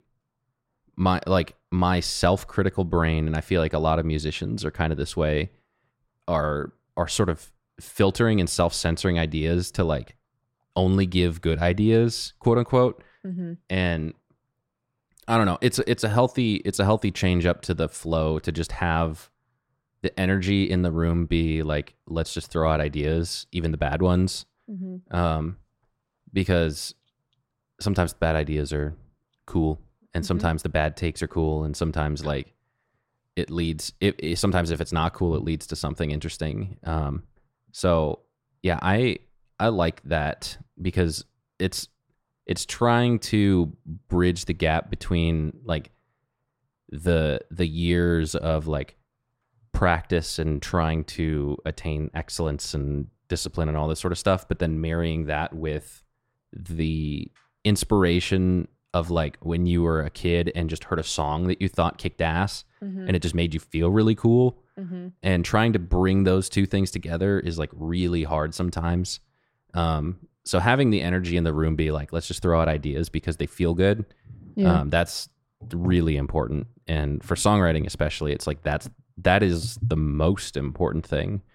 my, like, my self critical brain, and I feel like a lot of musicians are kind of this way are are sort of filtering and self-censoring ideas to like only give good ideas quote unquote mm-hmm. and i don't know it's it's a healthy it's a healthy change up to the flow to just have the energy in the room be like let's just throw out ideas even the bad ones mm-hmm. um because sometimes the bad ideas are cool and mm-hmm. sometimes the bad takes are cool and sometimes like it leads. It, it sometimes, if it's not cool, it leads to something interesting. Um, so, yeah, I I like that because it's it's trying to bridge the gap between like the the years of like practice and trying to attain excellence and discipline and all this sort of stuff, but then marrying that with the inspiration of like when you were a kid and just heard a song that you thought kicked ass mm-hmm. and it just made you feel really cool mm-hmm. and trying to bring those two things together is like really hard sometimes um so having the energy in the room be like let's just throw out ideas because they feel good yeah. um that's really important and for songwriting especially it's like that's that is the most important thing